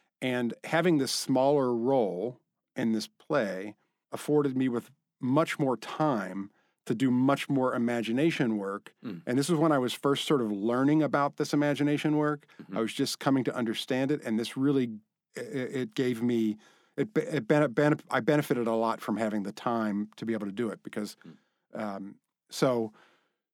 and having this smaller role in this play afforded me with much more time to do much more imagination work mm. and this was when i was first sort of learning about this imagination work mm-hmm. i was just coming to understand it and this really it, it gave me it, it been, it been, i benefited a lot from having the time to be able to do it because mm. um so